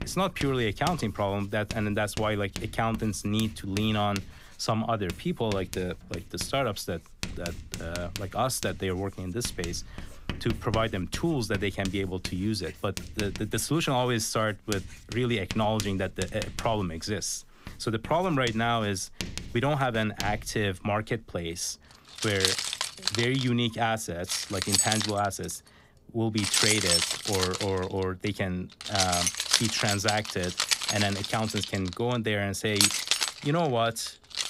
it's not purely accounting problem. That and that's why like accountants need to lean on some other people, like the like the startups that that uh, like us that they are working in this space. To provide them tools that they can be able to use it, but the, the, the solution always start with really acknowledging that the uh, problem exists. So the problem right now is we don't have an active marketplace where very unique assets like intangible assets will be traded or or, or they can um, be transacted, and then accountants can go in there and say, you know what,